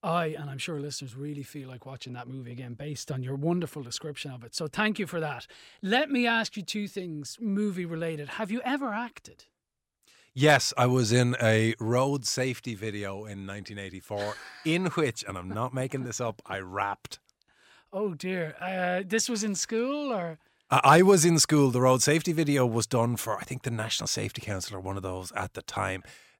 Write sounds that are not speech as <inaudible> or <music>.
I, and I'm sure listeners, really feel like watching that movie again based on your wonderful description of it. So, thank you for that. Let me ask you two things movie related. Have you ever acted? Yes, I was in a road safety video in 1984, <laughs> in which, and I'm not making this up, I rapped. Oh, dear. Uh, this was in school or? I was in school. The road safety video was done for, I think, the National Safety Council or one of those at the time.